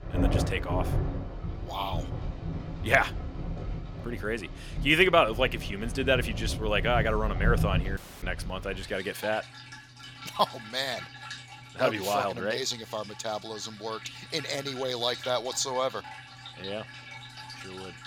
and then just take off. Wow. Yeah, pretty crazy. Can you think about it? like if humans did that? If you just were like, oh, I got to run a marathon here like next month. I just got to get fat. Oh man, that'd, that'd be, be wild, right? amazing if our metabolism worked in any way like that whatsoever. Yeah, sure would,